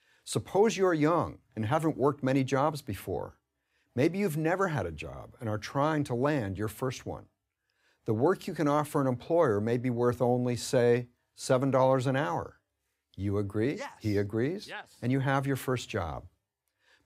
Suppose you're young and haven't worked many jobs before. Maybe you've never had a job and are trying to land your first one. The work you can offer an employer may be worth only, say, $7 an hour. You agree, yes. he agrees, yes. and you have your first job.